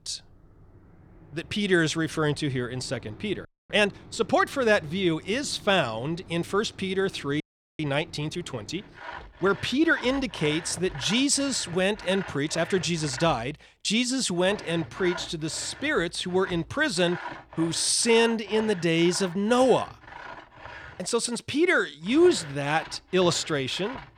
that peter is referring to here in 2 peter and support for that view is found in 1 peter 3 19 through 20 where peter indicates that jesus went and preached after jesus died jesus went and preached to the spirits who were in prison who sinned in the days of noah and so since peter used that illustration